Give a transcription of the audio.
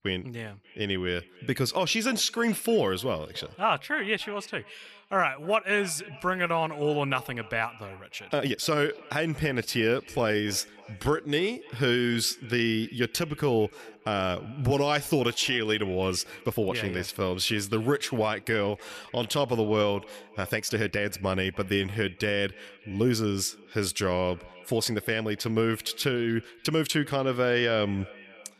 went yeah. anywhere because oh she's in scream 4 as well actually Ah, true yeah she was too all right what is bring it on all or nothing about though richard uh, yeah so hayden panettiere plays brittany who's the your typical uh, what i thought a cheerleader was before watching yeah, yeah. these films. she's the rich white girl on top of the world uh, thanks to her dad's money but then her dad loses his job forcing the family to move to to move to kind of a um